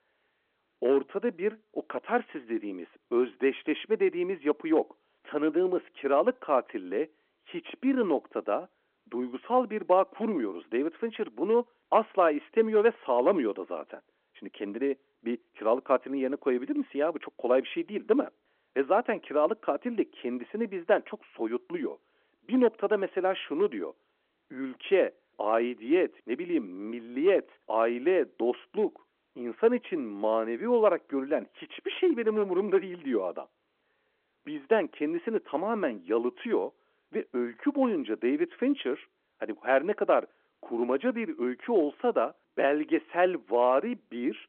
Ortada bir o katarsız dediğimiz, özdeşleşme dediğimiz yapı yok. Tanıdığımız kiralık katille hiçbir noktada duygusal bir bağ kurmuyoruz. David Fincher bunu asla istemiyor ve sağlamıyor da zaten. Şimdi kendini bir kiralık katilinin yerine koyabilir misin ya? Bu çok kolay bir şey değil değil mi? Ve zaten kiralık katil de kendisini bizden çok soyutluyor. Bir noktada mesela şunu diyor. Ülke, aidiyet, ne bileyim milliyet, aile, dostluk, insan için manevi olarak görülen hiçbir şey benim umurumda değil diyor adam. Bizden kendisini tamamen yalıtıyor ve öykü boyunca David Fincher, hani her ne kadar kurmaca bir öykü olsa da belgesel vari bir